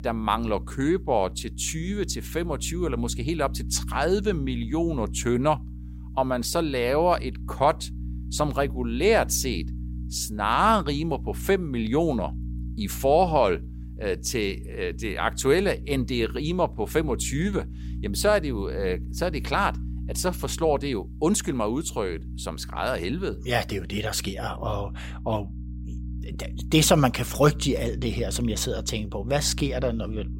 der mangler købere til 20, til 25, eller måske helt op til 30 millioner tønder, og man så laver et kott som regulært set snarere rimer på 5 millioner i forhold til det aktuelle, end det rimer på 25, jamen så er det jo så er det klart, at så forslår det jo, undskyld mig udtrykket, som skræder af helvede. Ja, det er jo det, der sker. Og, og det, som man kan frygte i alt det her, som jeg sidder og tænker på, hvad sker der, når vi,